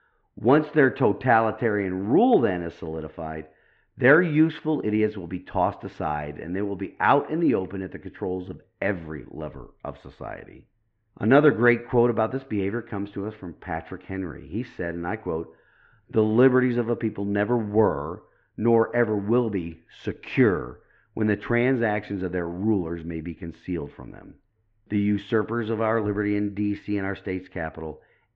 Once their totalitarian rule then is solidified, their useful idiots will be tossed aside and they will be out in the open at the controls of every lever of society. Another great quote about this behavior comes to us from Patrick Henry. He said, and I quote, the liberties of a people never were nor ever will be secure when the transactions of their rulers may be concealed from them. The usurpers of our liberty in DC and our state's capital